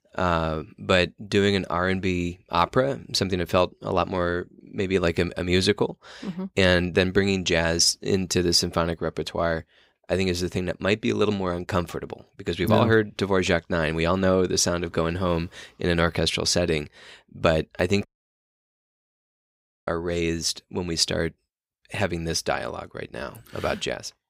but doing an R&B opera, something that felt a lot more maybe like a, a musical, mm-hmm. and then bringing jazz into the symphonic repertoire, I think is the thing that might be a little more uncomfortable. Because we've no. all heard Dvorak 9. We all know the sound of going home in an orchestral setting. But I think are raised when we start having this dialogue right now about jazz.